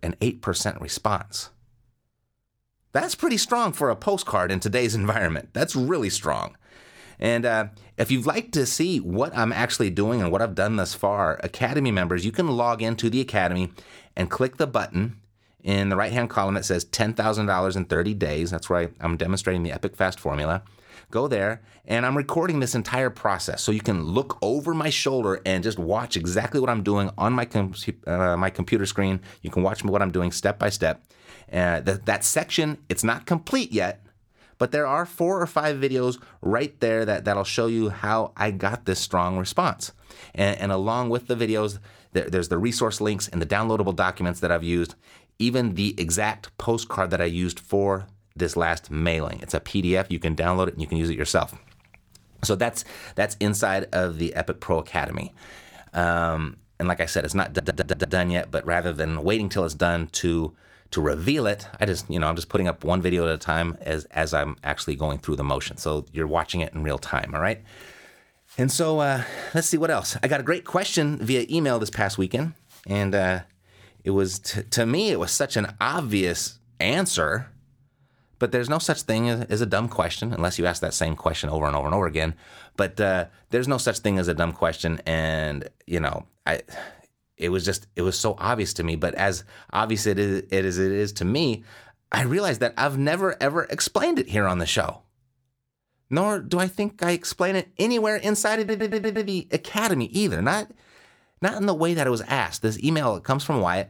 an 8% response that's pretty strong for a postcard in today's environment that's really strong and uh, if you'd like to see what I'm actually doing and what I've done thus far, Academy members, you can log into the Academy and click the button in the right hand column that says $10,000 in 30 days. That's where I, I'm demonstrating the Epic Fast Formula. Go there, and I'm recording this entire process. So you can look over my shoulder and just watch exactly what I'm doing on my, com- uh, my computer screen. You can watch what I'm doing step by step. Uh, the, that section, it's not complete yet. But there are four or five videos right there that, that'll show you how I got this strong response. And, and along with the videos, there, there's the resource links and the downloadable documents that I've used, even the exact postcard that I used for this last mailing. It's a PDF, you can download it and you can use it yourself. So that's that's inside of the Epic Pro Academy. Um, and like I said, it's not done yet, but rather than waiting till it's done to to reveal it, I just you know I'm just putting up one video at a time as as I'm actually going through the motion. So you're watching it in real time, all right. And so uh let's see what else. I got a great question via email this past weekend, and uh, it was t- to me it was such an obvious answer. But there's no such thing as a dumb question unless you ask that same question over and over and over again. But uh, there's no such thing as a dumb question, and you know I it was just, it was so obvious to me, but as obvious as it is, it, is, it is to me, i realized that i've never ever explained it here on the show. nor do i think i explain it anywhere inside of the academy either. not not in the way that it was asked. this email comes from wyatt.